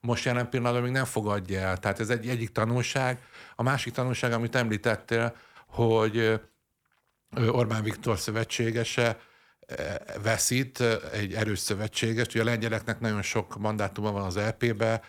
most jelen pillanatban még nem fogadja el. Tehát ez egy egyik tanulság. A másik tanulság, amit említettél, hogy Orbán Viktor szövetségese, veszít egy erős szövetséges, ugye a lengyeleknek nagyon sok mandátuma van az ep be